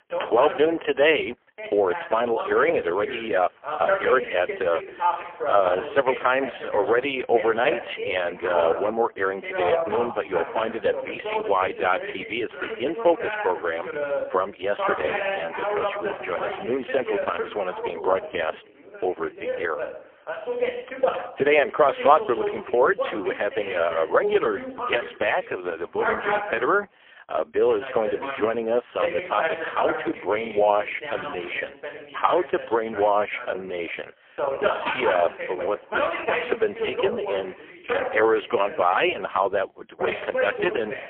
12 noon today for its final airing. It already uh, uh, aired at uh, uh, several times already overnight and uh, one more airing today at noon, but you'll find it at vcy.tv. It's the In Focus program from yesterday. And uh, trust you will join us noon central time is when it's being broadcast. Over the air today on Crosstalk, we're looking forward to having a regular guest back, the, the William J. Federer. Uh, Bill is going to be joining us on the topic: How to brainwash a nation. How to brainwash a nation. We'll see uh, what the steps have been taken in in eras gone by and how that w- was conducted, and